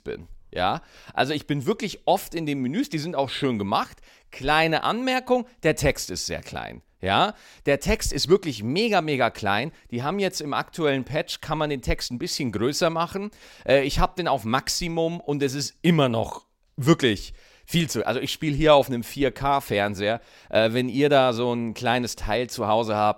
bin. Ja? Also ich bin wirklich oft in den Menüs, die sind auch schön gemacht. Kleine Anmerkung, der Text ist sehr klein. Ja, der Text ist wirklich mega, mega klein. Die haben jetzt im aktuellen Patch, kann man den Text ein bisschen größer machen. Äh, ich habe den auf Maximum und es ist immer noch wirklich viel zu... Also ich spiele hier auf einem 4K-Fernseher. Äh, wenn ihr da so ein kleines Teil zu Hause